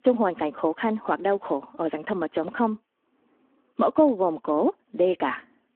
trong hoàn cảnh khó khăn hoặc đau khổ ở dạng thâm ở chống không. Mẫu câu gồm có Đề cả